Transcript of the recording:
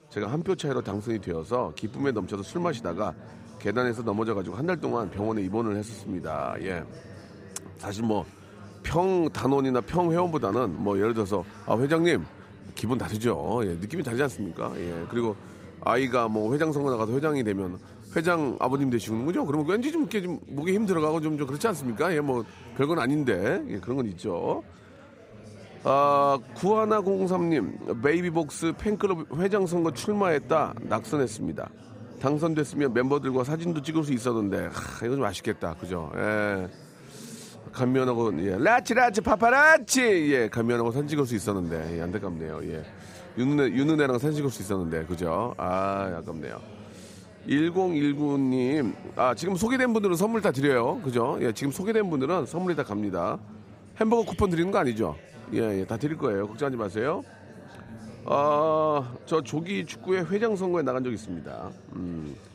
제가 한표 차이로 당선이 되어서 기쁨에 넘쳐서 술 마시다가 계단에서 넘어져가지고 한달 동안 병원에 입원을 했었습니다. 예. 사실, 뭐, 평 단원이나 평 회원보다는, 뭐, 예를 들어서, 아, 회장님, 기분 다르죠. 예, 느낌이 다르지 않습니까? 예, 그리고, 아이가 뭐, 회장 선거 나가서 회장이 되면, 회장 아버님 되시는 거죠. 그러면 왠지 좀, 이렇게 좀, 목에 힘 들어가고 좀, 좀 그렇지 않습니까? 예, 뭐, 별건 아닌데, 예, 그런 건 있죠. 아, 구하나공삼님 베이비복스 팬클럽 회장 선거 출마했다, 낙선했습니다. 당선됐으면 멤버들과 사진도 찍을 수 있었는데, 하, 이거좀 아쉽겠다. 그죠? 예. 간 감면하고 예. 라치 라치 파파라치. 예. 감면하고 산 찍을 수 있었는데. 예, 안타깝네요. 예. 윤은혜윤은랑산 윤누네, 찍을 수 있었는데. 그죠? 아, 아깝네요. 1019 님. 아, 지금 소개된 분들은 선물 다 드려요. 그죠? 예. 지금 소개된 분들은 선물이 다 갑니다. 햄버거 쿠폰 드리는 거 아니죠? 예. 예. 다 드릴 거예요. 걱정하지 마세요. 어저 조기 축구회 회장 선거에 나간 적 있습니다. 음.